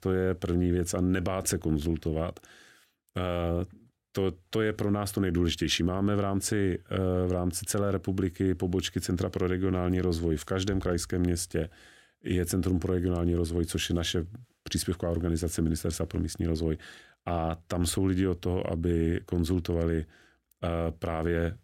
to je první věc a nebát se konzultovat. To, to je pro nás to nejdůležitější. Máme v rámci, v rámci celé republiky pobočky Centra pro regionální rozvoj. V každém krajském městě je Centrum pro regionální rozvoj, což je naše příspěvková organizace Ministerstva pro místní rozvoj. A tam jsou lidi od toho, aby konzultovali právě